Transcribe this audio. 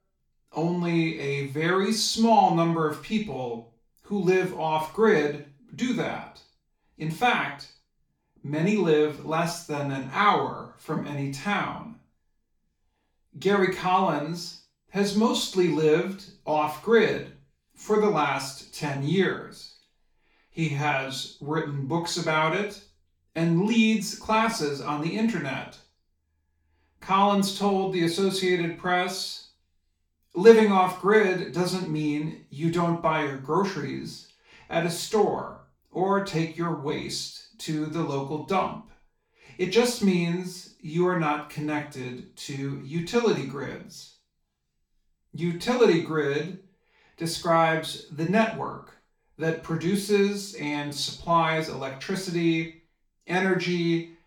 only a very small number of people who live off grid do that. In fact, many live less than an hour from any town. Gary Collins has mostly lived off grid for the last 10 years. He has written books about it and leads classes on the internet. Collins told the Associated Press. Living off grid doesn't mean you don't buy your groceries at a store or take your waste to the local dump. It just means you are not connected to utility grids. Utility grid describes the network that produces and supplies electricity, energy,